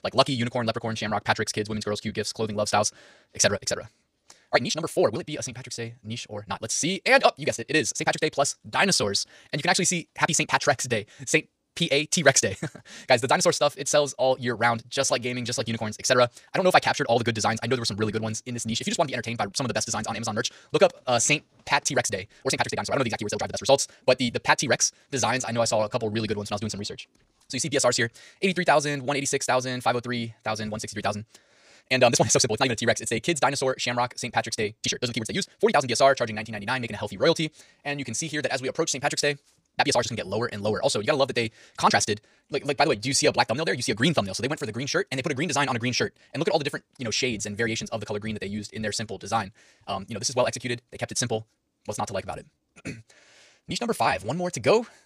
like lucky unicorn, leprechaun, shamrock, Patrick's kids, women's girls, cute gifts, clothing, love styles, etc. Cetera, etc. Cetera. All right, niche number four. Will it be a Saint Patrick's Day niche or not? Let's see. And up, oh, you guessed it, it is Saint Patrick's Day plus dinosaurs. And you can actually see happy Saint Patrick's Day. Saint P A T-Rex Day. Guys, the dinosaur stuff, it sells all year round, just like gaming, just like unicorns, etc. I don't know if I captured all the good designs. I know there were some really good ones in this niche. If you just want to be entertained by some of the best designs on Amazon merch, look up uh, Saint Pat T-Rex Day or St. Patrick's Day Dinosaur. I don't know the exact keywords that'll drive the best results, but the the Pat T-Rex designs. I know I saw a couple really good ones when I was doing some research. So you see BSRs here, 83,000, 186,000, 503,000, 163,000. And um, this one is so simple. It's not even a T-Rex. It's a kids dinosaur shamrock St. Patrick's Day t-shirt. Those are the keywords they used. 40,000 BSR, charging 19.99, making a healthy royalty. And you can see here that as we approach St. Patrick's Day, that BSR is just going to get lower and lower. Also, you got to love that they contrasted. Like, like by the way, do you see a black thumbnail there? You see a green thumbnail. So they went for the green shirt and they put a green design on a green shirt. And look at all the different, you know, shades and variations of the color green that they used in their simple design. Um, you know, this is well executed. They kept it simple. What's not to like about it? Niche number five. One more to go.